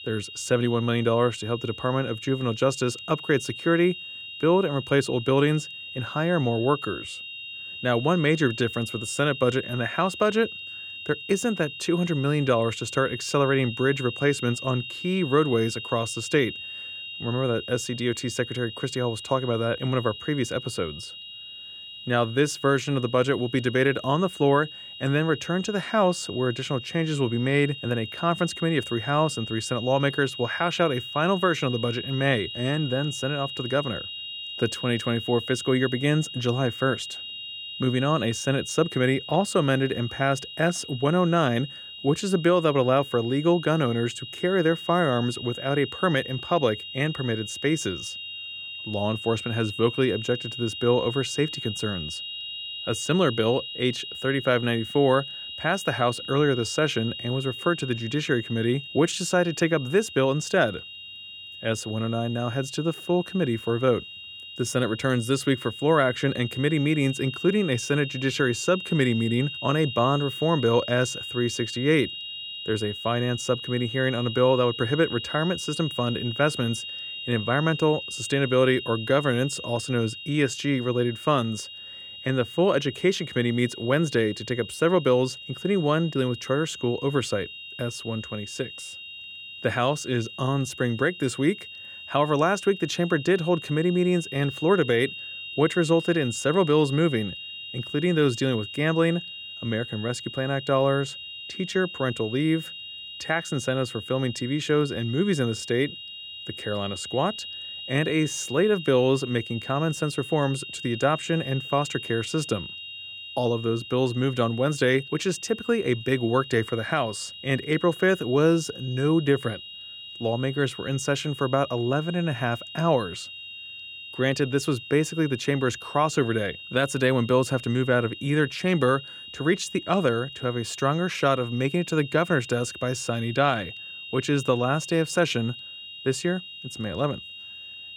There's 71 million dollars to help the Department of Juvenile Justice upgrade security, build and replace old buildings, and hire more workers. Now, one major difference with the Senate budget and the House budget, there isn't that 200 million dollars to start accelerating bridge replacements on key roadways across the state. Remember that SCDOT Secretary Christy Hall was talking about that in one of our previous episodes. Now, this version of the budget will be debated on the floor and then returned to the House where additional changes will be made. And then a conference committee of three House and three Senate lawmakers will hash out a final version of the budget in May and then send it off to the governor. The 2024 fiscal year begins July 1st. Moving on, a Senate subcommittee also amended and passed S 109. Which is a bill that would allow for legal gun owners to carry their firearms without a permit in public and permitted spaces. Law enforcement has vocally objected to this bill over safety concerns. A similar bill, H 3594, passed the House earlier this session and was referred to the Judiciary Committee, which decided to take up this bill instead. S 109 now heads to the full committee for a vote. The Senate returns this week for floor action and committee meetings, including a Senate Judiciary Subcommittee meeting on a bond reform bill, S. 368. There's a Finance Subcommittee hearing on a bill that would prohibit retirement system fund investments in environmental, sustainability, or governance, also known as ESG related funds. And the Full Education Committee meets Wednesday to take up several bills, including one dealing with charter school oversight, S. 126. The House is on spring break this week. However, last week the chamber did hold committee meetings and floor debate, which resulted in several bills moving, including those dealing with gambling, American Rescue Plan Act dollars, teacher parental leave, tax incentives for filming TV shows and movies in the state, the Carolina Squat, and a slate of bills making common sense reforms to the adoption and foster care system. All of those bills moved on Wednesday, which is typically a big workday for the House, and April 5th was no different lawmakers were in session for about 11 and a half hours. Granted this was basically the chamber's crossover day. That's a day when bills have to move out of either chamber to reach the other to have a stronger shot of making it to the governor's desk by sine die, which is the last day of session. This year, it's May 11th.